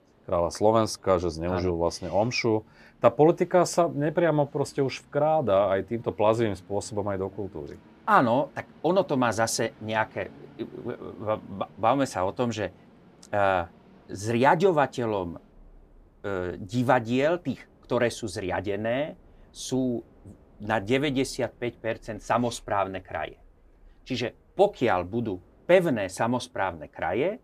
kráľa Slovenska, že zneužil vlastne Omšu. Tá politika sa nepriamo proste už vkráda aj týmto plazivým spôsobom aj do kultúry. Áno, tak ono to má zase nejaké... Bavme sa o tom, že zriadovateľom divadiel, tých, ktoré sú zriadené, sú na 95% samozprávne kraje. Čiže pokiaľ budú pevné samozprávne kraje,